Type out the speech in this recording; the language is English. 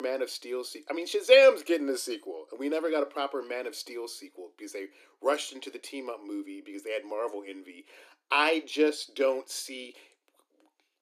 man of steel sequel i mean shazam's getting a sequel and we never got a proper man of steel sequel because they rushed into the team-up movie because they had marvel envy i just don't see